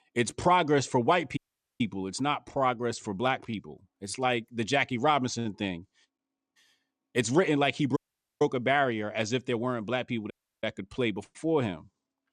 it's progress for white people, it's not progress for black people. It's like the Jackie Robinson thing it's written like he broke a barrier as if there weren't black people that could play before him